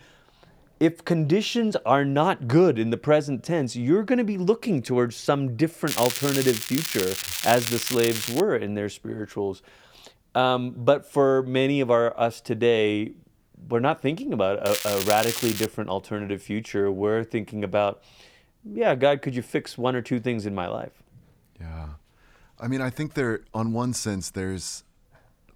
if conditions are not good in the present tense, you're going to be looking towards some different alternative future as the slaves were in their spirituals. Um, but for many of our us today, we're not thinking about a, a radically different alternative future. We're thinking about, yeah god could you fix one or two things in my life yeah i mean i think there on one sense there's